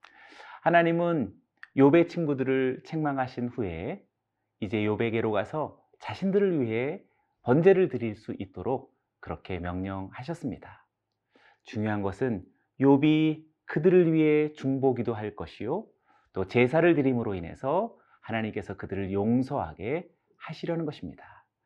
하나님은 욕의 친구들을 책망하신 후에 이제 욕에게로 가서 자신들을 위해 번제를 드릴 수 있도록 그렇게 명령하셨습니다. 중요한 것은 욕이 그들을 위해 중보 기도할 것이요. 또, 제사를 드림으로 인해서 하나님께서 그들을 용서하게 하시려는 것입니다.